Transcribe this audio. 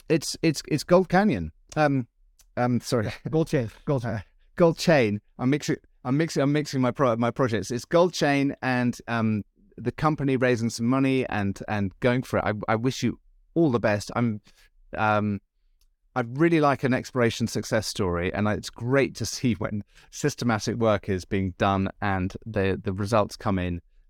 it's it's it's Gold Canyon. Um, um, sorry, Gold Chain, Gold Chain, Gold Chain. I make sure... I'm mixing, I'm mixing my pro- my projects. It's gold chain and um, the company raising some money and and going for it. I, I wish you all the best. I'm um, I really like an exploration success story and I, it's great to see when systematic work is being done and the the results come in.